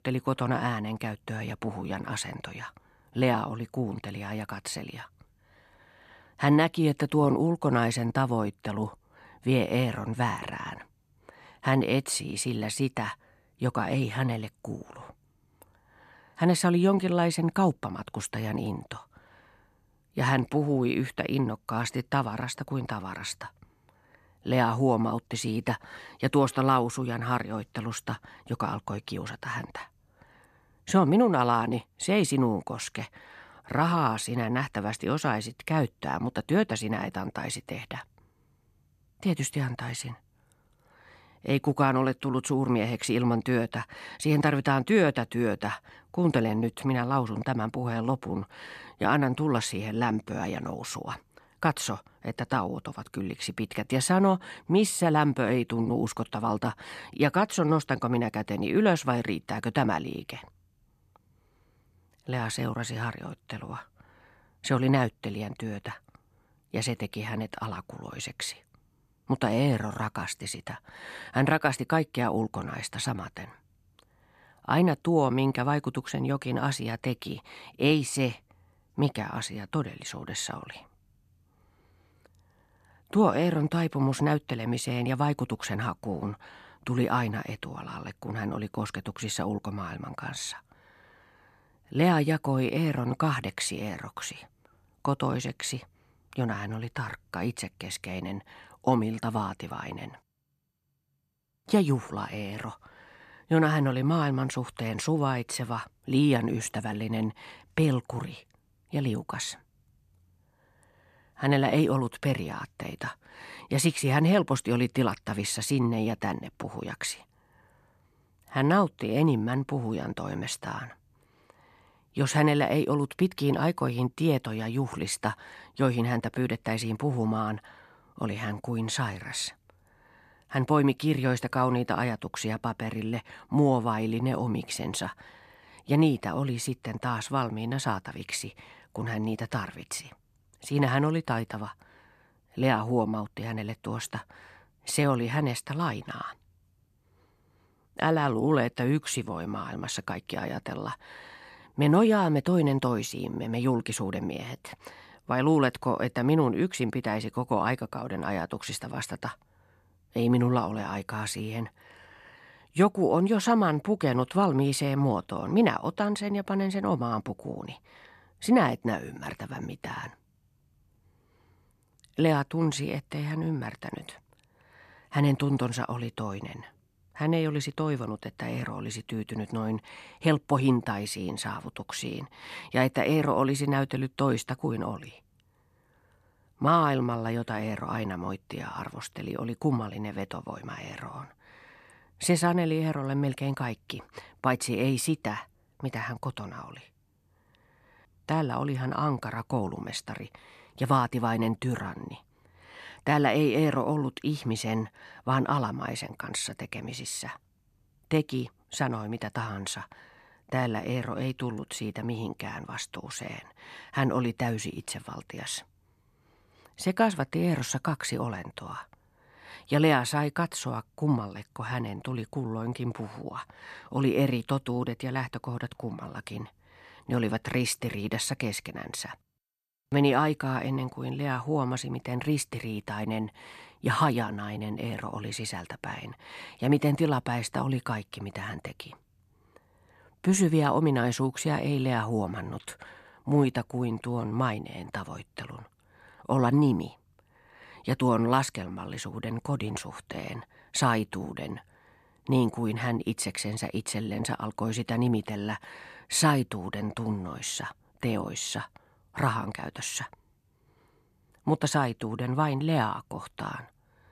kotona äänenkäyttöä ja puhujan asentoja. Lea oli kuuntelija ja katselija. Hän näki, että tuon ulkonaisen tavoittelu vie Eeron väärään. Hän etsii sillä sitä, joka ei hänelle kuulu. Hänessä oli jonkinlaisen kauppamatkustajan into. Ja hän puhui yhtä innokkaasti tavarasta kuin tavarasta. Lea huomautti siitä ja tuosta lausujan harjoittelusta, joka alkoi kiusata häntä. Se on minun alani, se ei sinuun koske. Rahaa sinä nähtävästi osaisit käyttää, mutta työtä sinä et antaisi tehdä. Tietysti antaisin. Ei kukaan ole tullut suurmieheksi ilman työtä. Siihen tarvitaan työtä, työtä. Kuuntelen nyt, minä lausun tämän puheen lopun ja annan tulla siihen lämpöä ja nousua. Katso, että tauot ovat kylliksi pitkät ja sano, missä lämpö ei tunnu uskottavalta, ja katso, nostanko minä käteni ylös vai riittääkö tämä liike. Lea seurasi harjoittelua. Se oli näyttelijän työtä ja se teki hänet alakuloiseksi. Mutta Eero rakasti sitä. Hän rakasti kaikkea ulkonaista samaten. Aina tuo, minkä vaikutuksen jokin asia teki, ei se, mikä asia todellisuudessa oli. Tuo Eeron taipumus näyttelemiseen ja vaikutuksen hakuun tuli aina etualalle, kun hän oli kosketuksissa ulkomaailman kanssa. Lea jakoi Eeron kahdeksi eroksi, kotoiseksi jona hän oli tarkka, itsekeskeinen, omilta vaativainen. Ja juhla jona hän oli maailman suhteen suvaitseva, liian ystävällinen, pelkuri ja liukas. Hänellä ei ollut periaatteita, ja siksi hän helposti oli tilattavissa sinne ja tänne puhujaksi. Hän nautti enimmän puhujan toimestaan. Jos hänellä ei ollut pitkiin aikoihin tietoja juhlista, joihin häntä pyydettäisiin puhumaan, oli hän kuin sairas. Hän poimi kirjoista kauniita ajatuksia paperille, muovaili ne omiksensa, ja niitä oli sitten taas valmiina saataviksi, kun hän niitä tarvitsi. Siinä hän oli taitava. Lea huomautti hänelle tuosta. Se oli hänestä lainaan. Älä luule, että yksi voi maailmassa kaikki ajatella. Me nojaamme toinen toisiimme, me julkisuuden miehet. Vai luuletko, että minun yksin pitäisi koko aikakauden ajatuksista vastata? Ei minulla ole aikaa siihen. Joku on jo saman pukenut valmiiseen muotoon. Minä otan sen ja panen sen omaan pukuuni. Sinä et näe ymmärtävän mitään. Lea tunsi, ettei hän ymmärtänyt. Hänen tuntonsa oli toinen. Hän ei olisi toivonut, että Eero olisi tyytynyt noin helppohintaisiin saavutuksiin ja että Eero olisi näytellyt toista kuin oli. Maailmalla, jota Eero aina moitti ja arvosteli, oli kummallinen vetovoima Eeroon. Se saneli Eerolle melkein kaikki, paitsi ei sitä, mitä hän kotona oli. Täällä oli hän ankara koulumestari ja vaativainen tyranni. Täällä ei Eero ollut ihmisen, vaan alamaisen kanssa tekemisissä. Teki, sanoi mitä tahansa. Täällä Eero ei tullut siitä mihinkään vastuuseen. Hän oli täysi itsevaltias. Se kasvatti Eerossa kaksi olentoa. Ja Lea sai katsoa kummallekko hänen tuli kulloinkin puhua. Oli eri totuudet ja lähtökohdat kummallakin. Ne olivat ristiriidassa keskenänsä. Meni aikaa ennen kuin Lea huomasi, miten ristiriitainen ja hajanainen Eero oli sisältäpäin, ja miten tilapäistä oli kaikki, mitä hän teki. Pysyviä ominaisuuksia ei Lea huomannut, muita kuin tuon maineen tavoittelun. Olla nimi, ja tuon laskelmallisuuden kodin suhteen, saituuden, niin kuin hän itseksensä itsellensä alkoi sitä nimitellä, saituuden tunnoissa, teoissa rahan käytössä, mutta saituuden vain Leaa kohtaan,